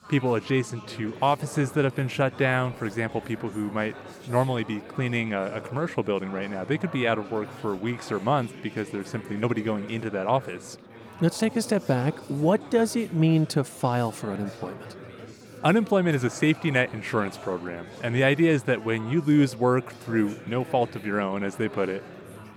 People adjacent to offices that have been shut down, for example, people who might normally be cleaning a a commercial building right now, they could be out of work for weeks or months because there's simply nobody going into that office. Let's take a step back. What does it mean to file for unemployment? Unemployment is a safety net insurance program. And the idea is that when you lose work through no fault of your own, as they put it,